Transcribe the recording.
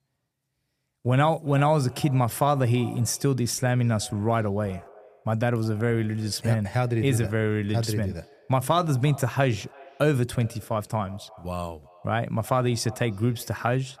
when I, when I was a kid, my father he instilled Islam in us right away. My dad was a very religious man. How did he? do He's that? He's a very religious How did he man. Do that? My father's been to Hajj over twenty five times. Wow! Right, my father used to take groups to Hajj